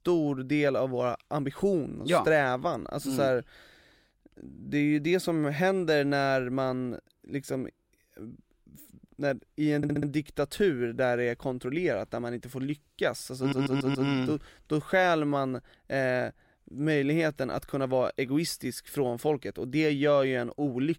del av vår ambition, och ja. strävan, alltså, mm. så här, det är ju det som händer när man liksom när, i en diktatur där det är kontrollerat, där man inte får lyckas, alltså mm. då, då stjäl man eh, möjligheten att kunna vara egoistisk från folket och det gör ju en